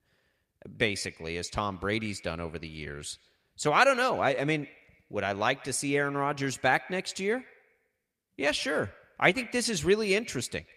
Basically, as Tom Brady's done over the years. So I don't know. I, I mean, would I like to see Aaron Rodgers back next year? Yeah, sure. I think this is really interesting.